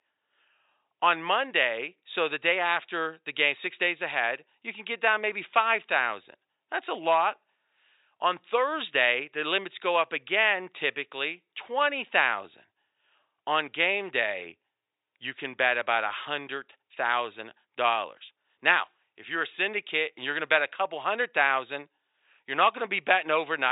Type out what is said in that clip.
On Monday, so the day after the game, six days ahead, you can get down maybe five thousand. That's a lot. On Thursday, the limits go up again, typically twenty thousand. On game day, you can bet about $100,000. Now, if you're a syndicate and you're going to bet a couple hundred thousand, you're not going to be betting